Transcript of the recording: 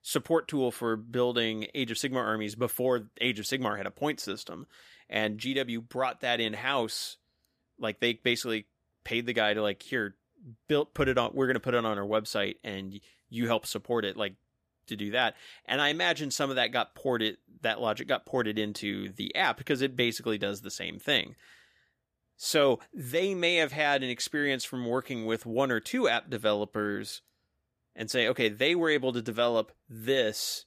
support tool for building age of sigmar armies before age of sigmar had a point system and gw brought that in-house like they basically paid the guy to like here built put it on we're going to put it on our website and you help support it like to do that and i imagine some of that got ported that logic got ported into the app because it basically does the same thing so they may have had an experience from working with one or two app developers and say, okay, they were able to develop this